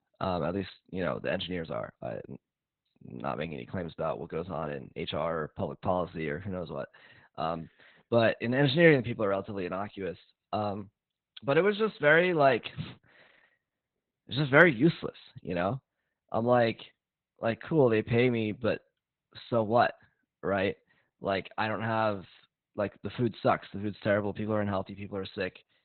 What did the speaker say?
um at least you know the engineers are i not making any claims about what goes on in HR or public policy or who knows what um, but in engineering the people are relatively innocuous um but it was just very like it's just very useless you know I'm like like cool they pay me but so what right like I don't have like the food sucks the food's terrible people are unhealthy people are sick